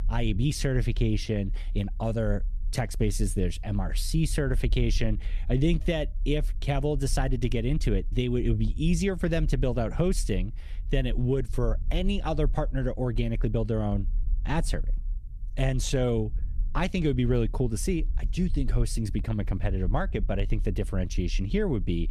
IAB certification, in other tech spaces, there's MRC certification. I think that if Kevil decided to get into it, they would it would be easier for them to build out hosting than it would for any other partner to organically build their own ad serving. And so I think it would be really cool to see. I do think hosting's become a competitive market, but I think the differentiation here would be